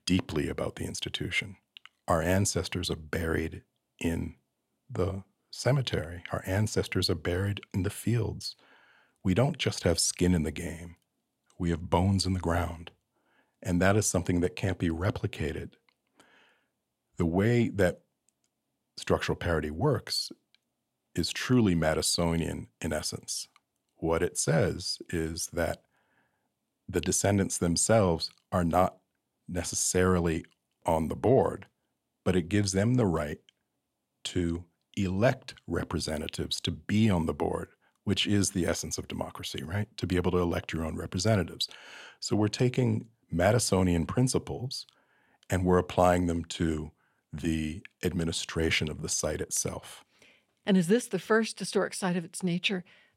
deeply about the institution. Our ancestors are buried in. The cemetery. Our ancestors are buried in the fields. We don't just have skin in the game. We have bones in the ground. And that is something that can't be replicated. The way that structural parity works is truly Madisonian in essence. What it says is that the descendants themselves are not necessarily on the board, but it gives them the right to. Elect representatives to be on the board, which is the essence of democracy, right? To be able to elect your own representatives. So we're taking Madisonian principles and we're applying them to the administration of the site itself. And is this the first historic site of its nature